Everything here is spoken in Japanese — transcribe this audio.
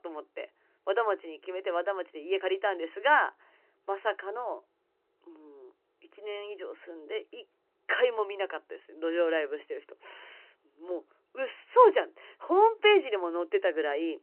と思って和田町に決めて和田町で家借りたんですがまさかのもう1年以上住んで1回も見なかったです路上ライブしてる人。もううっそうじゃんホームページにも載ってたぐらい